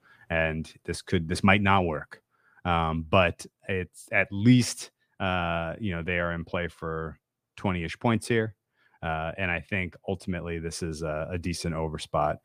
and this could, this might not work. Um, but it's at least, uh, you know, they are in play for 20 ish points here. Uh, and I think ultimately this is a a decent overspot.